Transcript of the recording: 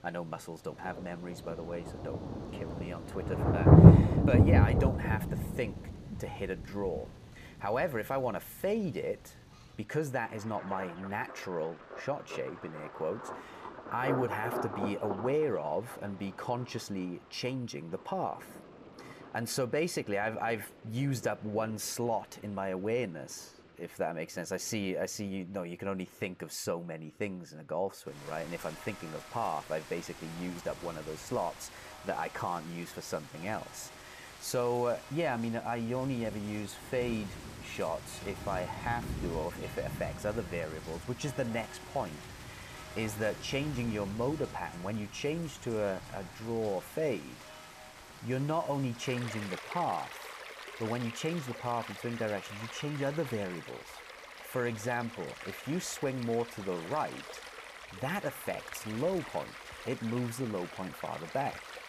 I know muscles don 't have memories by the way, so don 't kill me on Twitter for that but yeah i don 't have to think to hit a draw. however, if I want to fade it because that is not my natural shot shape in air quotes. I would have to be aware of and be consciously changing the path. And so basically, I've I've used up one slot in my awareness, if that makes sense. I see, I see you know you can only think of so many things in a golf swing, right? And if I'm thinking of path, I've basically used up one of those slots that I can't use for something else. So uh, yeah, I mean, I only ever use fade. Shots, if I have to, or if it affects other variables, which is the next point, is that changing your motor pattern, when you change to a, a draw or fade, you're not only changing the path, but when you change the path and swing direction, you change other variables. For example, if you swing more to the right, that affects low point. It moves the low point farther back.